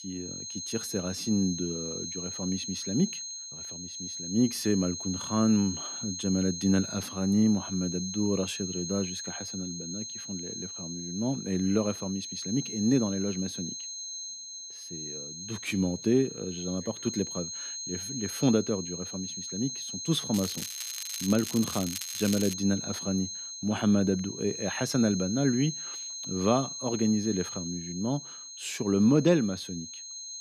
euh, qui tire ses racines de, euh, du réformisme islamique. Le réformisme islamique, c'est Malkoun Khan, Jamal din al-Afrani, Mohammed Abdou, Rashid Rida, jusqu'à Hassan al-Banna qui fondent les, les frères musulmans. Et le réformisme islamique est né dans les loges maçonniques. C'est euh, documenté, euh, j'en apporte toutes les preuves. Les, les fondateurs du réformisme islamique sont tous francs-maçons. Malkoun Khan, Jamal din al-Afrani, Mohamed Abdou et, et Hassan al-Banna, lui. Va organiser les frères musulmans sur le modèle maçonnique,